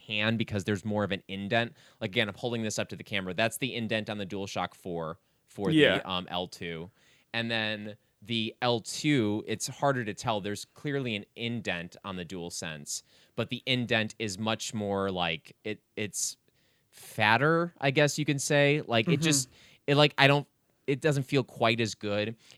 hand because there's more of an indent like, again i'm holding this up to the camera that's the indent on the dual shock for for the yeah. um, l2 and then the l2 it's harder to tell there's clearly an indent on the dual sense but the indent is much more like it it's fatter i guess you can say like mm-hmm. it just it like i don't it doesn't feel quite as good,